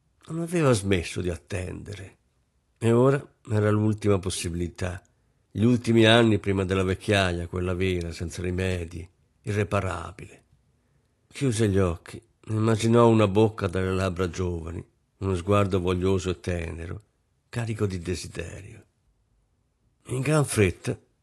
non aveva smesso di attendere. E ora era l'ultima possibilità, gli ultimi anni prima della vecchiaia, quella vera, senza rimedi, irreparabile. Chiuse gli occhi, immaginò una bocca dalle labbra giovani uno sguardo voglioso e tenero, carico di desiderio. In gran fretta,